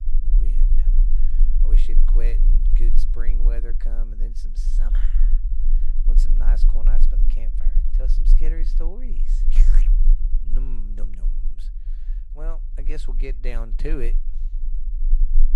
wind. I wish it'd quit and good spring weather come, and then some summer. I want some nice cool nights by the campfire, tell some scary stories. num num noms. Well, I guess we'll get down to it.